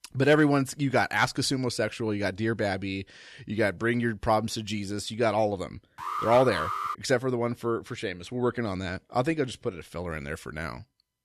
But everyone's, you got Ask a Sumo Sexual, you got Dear Babby, you got Bring Your Problems to Jesus, you got all of them. They're all there, except for the one for for Seamus. We're working on that. I think I'll just put a filler in there for now,